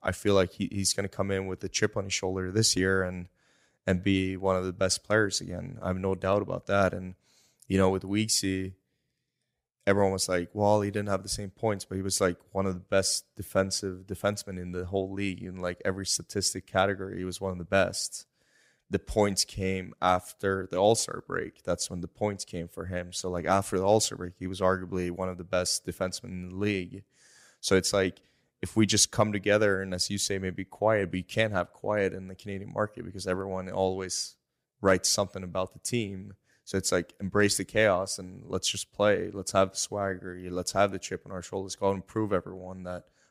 I feel like he, he's going to come in with a chip on his shoulder this year and and be one of the best players again. I have no doubt about that. And you know, with Weeksy Everyone was like, Well, he didn't have the same points, but he was like one of the best defensive defensemen in the whole league in like every statistic category, he was one of the best. The points came after the All Star break. That's when the points came for him. So like after the All-Star break, he was arguably one of the best defensemen in the league. So it's like if we just come together and as you say, maybe quiet, but you can't have quiet in the Canadian market because everyone always writes something about the team so it's like embrace the chaos and let's just play let's have the swagger let's have the chip on our shoulders go and prove everyone that